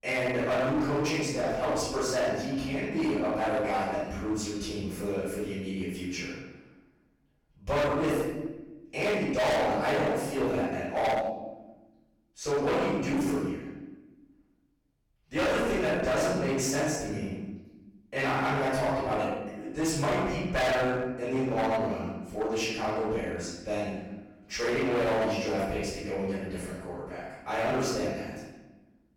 and a new coaching staff helps Brissett, and he can be a better guy that improves your team for the for the immediate future. But with Andy Dalton, I don't feel that at all. So what do you do from here? The other thing that doesn't make sense to me, and I, I mean I talked about it, this might be better in the long run for the Chicago Bears than. Trading away all these draft picks to go and get a different quarterback. I understand that.